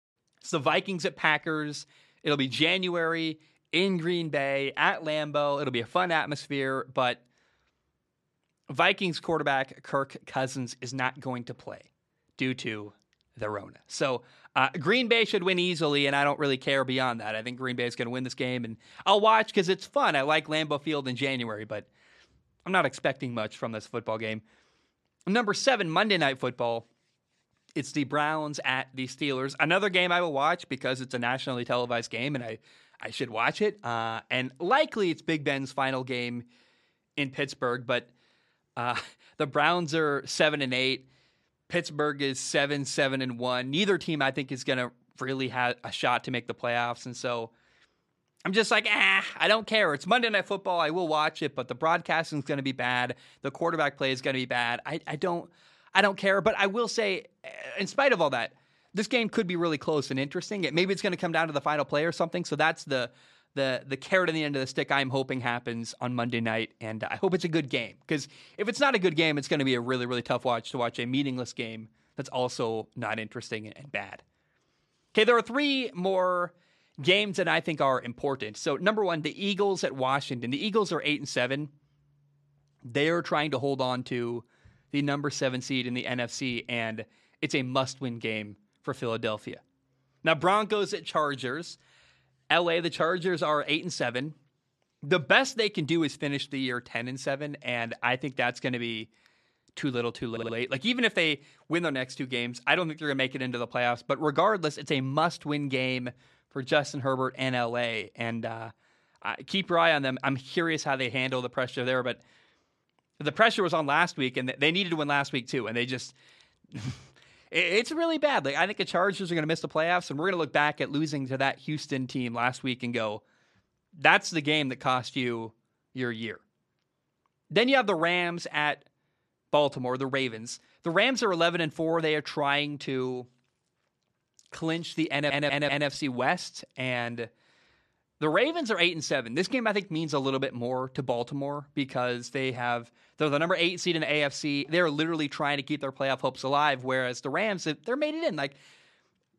It's the Vikings at Packers. It'll be January in Green Bay at Lambeau. It'll be a fun atmosphere, but Vikings quarterback Kirk Cousins is not going to play due to. Their own. So uh Green Bay should win easily, and I don't really care beyond that. I think Green Bay is going to win this game. And I'll watch because it's fun. I like Lambeau Field in January, but I'm not expecting much from this football game. Number seven, Monday Night Football, it's the Browns at the Steelers. Another game I will watch because it's a nationally televised game and I, I should watch it. Uh and likely it's Big Ben's final game in Pittsburgh, but uh the Browns are seven and eight. Pittsburgh is seven seven and one. Neither team I think is going to really have a shot to make the playoffs, and so I'm just like ah, I don't care. It's Monday Night Football. I will watch it, but the broadcasting is going to be bad. The quarterback play is going to be bad. I I don't I don't care. But I will say, in spite of all that, this game could be really close and interesting. Maybe it's going to come down to the final play or something. So that's the the The carrot in the end of the stick, I'm hoping happens on Monday night, and I hope it's a good game because if it's not a good game, it's going to be a really, really tough watch to watch a meaningless game that's also not interesting and bad. Okay, there are three more games that I think are important. So number one, the Eagles at Washington. The Eagles are eight and seven. They are trying to hold on to the number seven seed in the NFC, and it's a must win game for Philadelphia. Now, Broncos at Chargers. L. A. The Chargers are eight and seven. The best they can do is finish the year ten and seven, and I think that's going to be too little, too late. Like even if they win their next two games, I don't think they're going to make it into the playoffs. But regardless, it's a must-win game for Justin Herbert and L. A. And uh, keep your eye on them. I'm curious how they handle the pressure there. But the pressure was on last week, and they needed to win last week too. And they just it's really bad. Like I think the Chargers are going to miss the playoffs and we're going to look back at losing to that Houston team last week and go that's the game that cost you your year. Then you have the Rams at Baltimore the Ravens. The Rams are 11 and 4. They are trying to clinch the NFC West and the Ravens are eight and seven. This game I think means a little bit more to Baltimore because they have they're the number eight seed in the AFC. They're literally trying to keep their playoff hopes alive, whereas the Rams, they're made it in. Like,